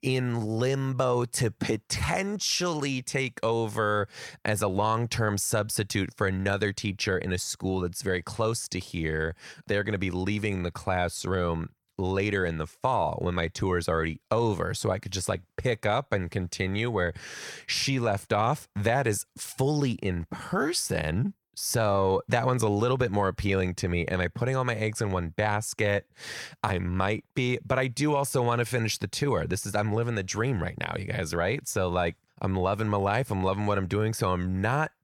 in limbo to potentially take over as a long term substitute for another teacher in a school that's very close to here. They're going to be leaving the classroom later in the fall when my tour is already over. So, I could just like pick up and continue where she left off. That is fully in person. So that one's a little bit more appealing to me. Am I putting all my eggs in one basket? I might be, but I do also want to finish the tour. This is, I'm living the dream right now, you guys, right? So, like, I'm loving my life, I'm loving what I'm doing. So, I'm not